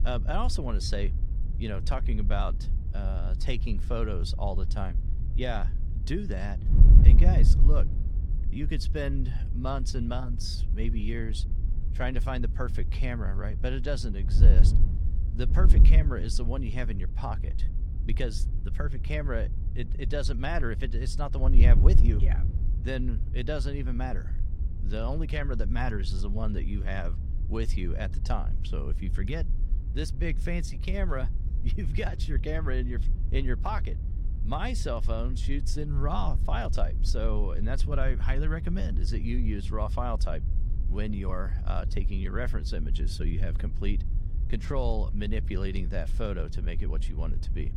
Um, I also want to say, you know, talking about uh, taking photos all the time. Yeah, do that. And guys, look, you could spend months and months, maybe years trying to find the perfect camera, right? But it doesn't exist. The perfect camera is the one you have in your pocket because the perfect camera, it, it doesn't matter if it, it's not the one you have with you, yeah. then it doesn't even matter. The only camera that matters is the one that you have with you at the time. So if you forget this big fancy camera, you've got your camera in your in your pocket. My cell phone shoots in raw file type. So and that's what I highly recommend is that you use raw file type when you're uh, taking your reference images so you have complete. Control manipulating that photo to make it what you want it to be.